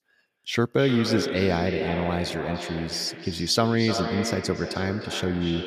Sherpa uses AI to analyze your entries, gives you summaries and insights over time to show you